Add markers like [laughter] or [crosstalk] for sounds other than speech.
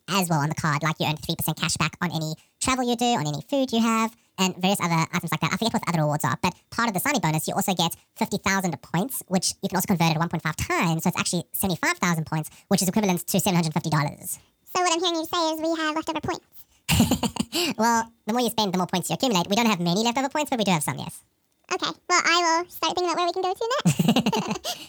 as well on the card, like you earn 3% cash back on any travel you do, on any food you have, and various other items like that. I forget what the other rewards are, but part of the signing bonus, you also get. 50,000 points, which you can also convert at 1.5 times. So it's actually 75,000 points, which is equivalent to $750. So what I'm hearing you say is we have leftover points. [laughs] Well, the more you spend, the more points you accumulate. We don't have many leftover points, but we do have some, yes. Okay. Well, I will start thinking about where we can go to next. [laughs]